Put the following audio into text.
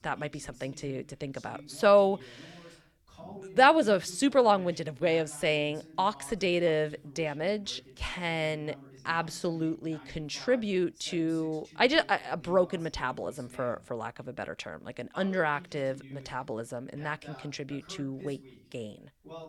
that might be something to to think about. So that was a super long winded way of saying oxidative damage can absolutely contribute to, I just a broken metabolism for for lack of a better term, like an underactive metabolism, and that can contribute to weight gain.